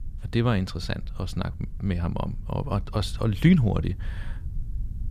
og det var interessant at snakke med ham om. Og, og, og, og lynhurtigt